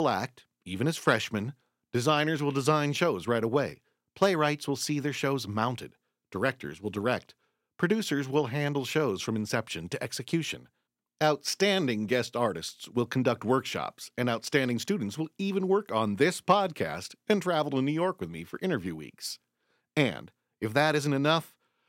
act, even as freshmen. Designers will design shows right away. Playwrights will see their shows mounted. Directors will direct. Producers will handle shows from inception to execution. Outstanding guest artists will conduct workshops, and outstanding students will even work on this podcast and travel to New York with me for interview weeks. And if that isn't enough,